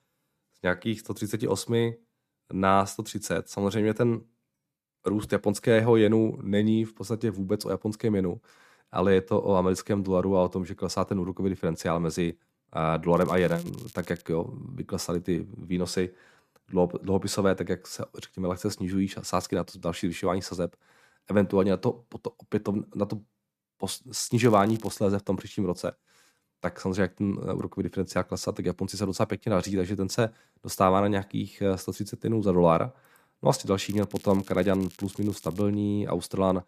z nějakých 138 na 130, samozřejmě ten růst japonského jenu není v podstatě vůbec o japonském jenu, ale je to o americkém dolaru a o tom, že klesá ten úrokový diferenciál mezi dolarem a jenem, tak jak jo, vyklesaly ty výnosy dlouhopisové, tak jak se, řekněme, lehce snižují sázky na to další zvyšování sazeb, eventuálně na to, opět to, na to pos, snižování posléze v tom příštím roce, tak samozřejmě, jak ten úrokový diferenciál klesá, tak Japonci se docela pěkně naří, takže ten se dostává na nějakých 130 jenů za dolar. No asi další měl potom Kanaďan plus minus stabilní, Australan